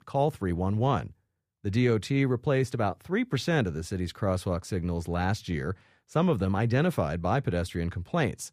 call 311. The DOT replaced about 3% of the city's crosswalk signals last year, some of them identified by pedestrian complaints